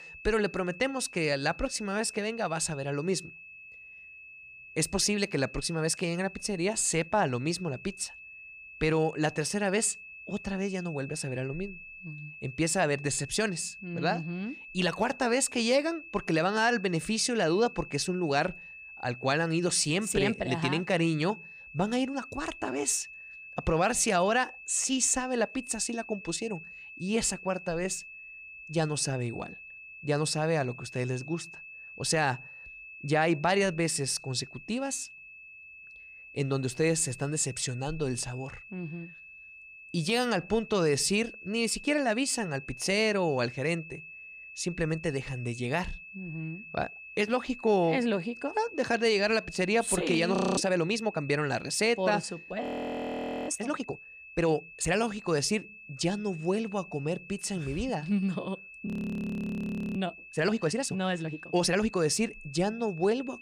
Pero le prometemos que la próxima vez que venga va a saber a lo mismo Es posible que la próxima vez que venga a la pizzería sepa a lo mismo la pizza Pero la tercera vez, otra vez ya no vuelve a saber a lo mismo empieza a haber decepciones, ¿verdad? Uh-huh. Y la cuarta vez que llegan, porque le van a dar el beneficio y la duda, porque es un lugar al cual han ido siempre, siempre le ajá. tienen cariño, van a ir una cuarta vez a probar si ahora sí sabe la pizza, si sí la compusieron. Y esa cuarta vez ya no sabe igual, ya no sabe a lo que a ustedes les gusta. O sea, ya hay varias veces consecutivas en donde ustedes se están decepcionando del sabor. Uh-huh. Y llegan al punto de decir, ni siquiera le avisan al pizzero o al gerente, simplemente dejan de llegar. Uh-huh. Es lógico. Es lógico. Dejar de llegar a la pizzería sí. porque ya no sabe lo mismo, cambiaron la receta. Por supuesto. Es lógico. Pero, ¿será lógico decir, ya no vuelvo a comer pizza en mi vida? No, no. ¿Será lógico decir eso? No es lógico. O será lógico decir, ya no vuelvo a